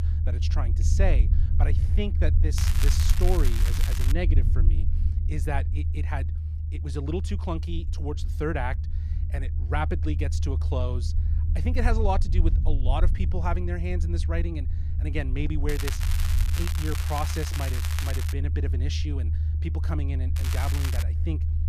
that it's trying to say, but I think that this this story as as a negative for me is that it, it had it was a little too clunky towards the third act and it rapidly gets to a close. I think it has a lot to do with a lot of people having their hands in this writing and and again maybe where this eight-year process might have might have been a bit of an issue and people coming in and, and dabbling that I think